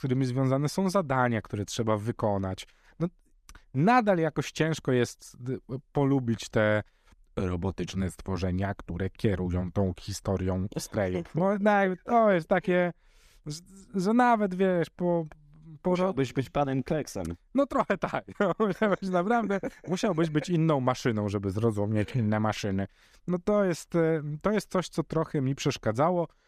związane są zadania, które trzeba wykonać. No, nadal jakoś ciężko jest polubić te robotyczne stworzenia, które kierują tą historią strefą. No, no, to jest takie, że nawet wiesz po. Po... Musiałbyś być panem Kleksem. No trochę tak, Musiał naprawdę, musiałbyś być inną maszyną, żeby zrozumieć inne maszyny. No to jest, to jest coś, co trochę mi przeszkadzało.